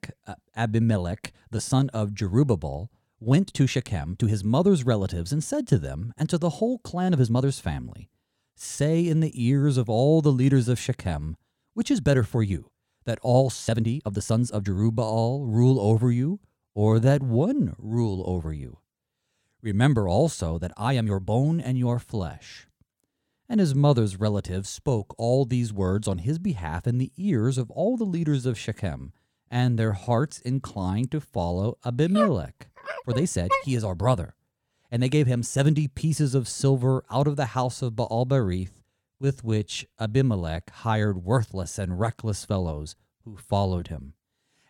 uh, Abimelech, the son of Jerubabal, went to Shechem to his mother's relatives and said to them, and to the whole clan of his mother's family, "Say in the ears of all the leaders of Shechem, which is better for you." that all 70 of the sons of Jerubbaal rule over you or that one rule over you remember also that i am your bone and your flesh and his mother's relatives spoke all these words on his behalf in the ears of all the leaders of Shechem and their hearts inclined to follow Abimelech for they said he is our brother and they gave him 70 pieces of silver out of the house of baal with which Abimelech hired worthless and reckless fellows who followed him